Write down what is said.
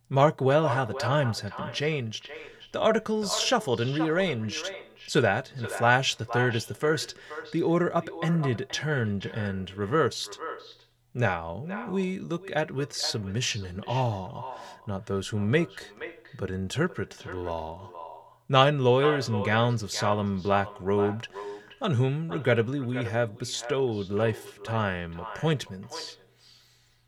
mark well how the times have been changed. The articles shuffled and rearranged, so that, in a flash, the third is the first, the order upended, turned, and reversed. Now we look at with submission and awe, not those who make, but interpret the law. Nine lawyers in gowns of solemn black robed, on whom, regrettably, we have bestowed lifetime appointments.